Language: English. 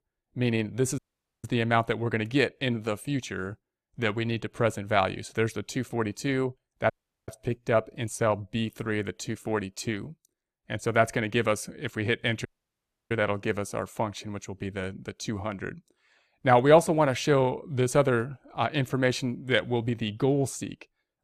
meaning this is the amount that we're going to get in the future that we need to present value. So there's the 242. That's picked up in cell B3, the 242. And so that's going to give us, if we hit enter, that'll give us our function, which will be the, the 200. Now we also want to show this other uh, information that will be the goal seek.